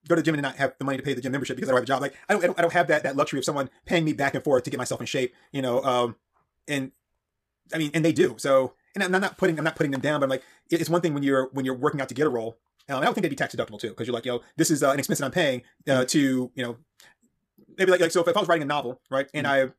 go to the gym and not have the money to pay the gym membership because I don't have a job. Like I don't, I don't, I don't have that, that luxury of someone paying me back and forth to get myself in shape you know um, and I mean and they do so and I'm not putting I'm not putting them down but I'm like it's one thing when you're when you're working out to get a role um, and I would think they'd be tax deductible too because you're like yo this is uh, an expense that I'm paying uh, mm-hmm. to you know maybe like like so if, if I was writing a novel right and